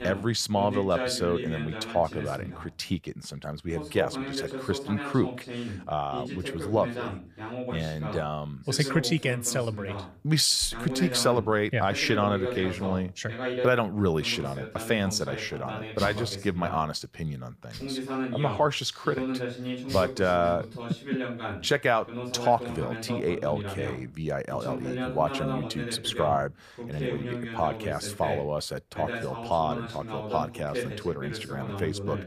every Smallville episode and then we talk about it and critique it and sometimes we have guests. We just had Kristen Crook, uh, which was lovely and um we'll say critique and celebrate we s- critique celebrate yeah. i shit on it occasionally sure but i don't really shit on it a fan said i shit on it but i just give my honest opinion on things i'm the harshest critic but uh check out talkville t-a-l-k-v-i-l-l-e you can watch on youtube subscribe and anywhere you get your podcast follow us at talkville pod and talkville podcast on twitter instagram and facebook